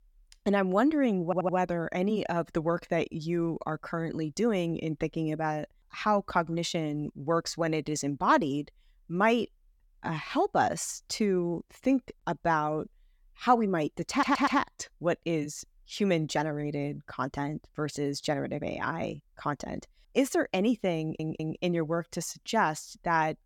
And I'm wondering whether any of the work that you are currently doing in thinking about how cognition works when it is embodied might uh, help us to think about how we might detect what is human generated content versus generative AI content. Is there anything in your work to suggest that